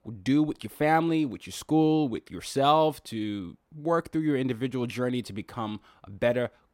do with your family, with your school, with yourself to work through your individual journey to become a better